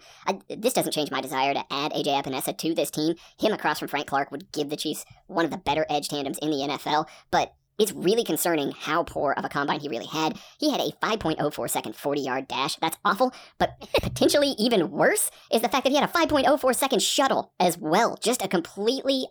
uh, this doesn't change my desire to add aj epinesa to this team him across from frank clark would give the chiefs one of the better edge tandems in the NFL, but it's really concerning how poor of a combine he really had. He had a 5.04 second, 40 yard dash. That's awful. But potentially even worse is the fact that he had a 5.04 second shuttle as well. Just a completely